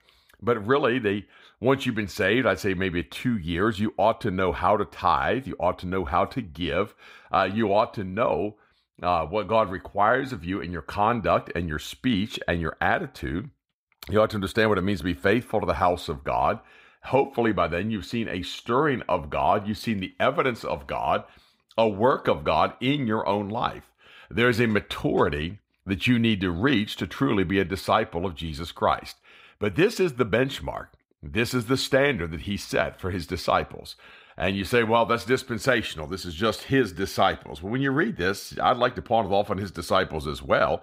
but really, they, once you've been saved, I'd say maybe two years, you ought to know how to tithe. You ought to know how to give. Uh, you ought to know uh, what God requires of you in your conduct and your speech and your attitude. You ought to understand what it means to be faithful to the house of God. Hopefully, by then, you've seen a stirring of God. You've seen the evidence of God, a work of God in your own life. There is a maturity that you need to reach to truly be a disciple of Jesus Christ. But this is the benchmark, this is the standard that he set for his disciples. And you say, well, that's dispensational. This is just his disciples. Well, when you read this, I'd like to pawn it off on his disciples as well.